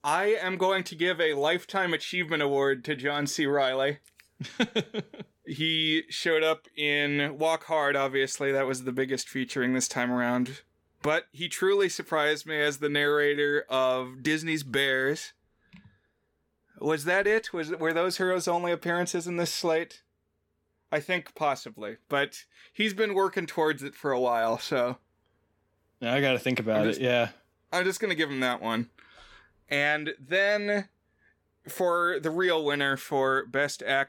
I am going to give a Lifetime Achievement Award to John C. Riley. He showed up in Walk Hard, obviously. That was the biggest featuring this time around. But he truly surprised me as the narrator of Disney's Bears. Was that it? Was it, were those heroes' only appearances in this slate? I think possibly. But he's been working towards it for a while, so. Now I gotta think about just, it, yeah. I'm just gonna give him that one. And then. For the real winner for Best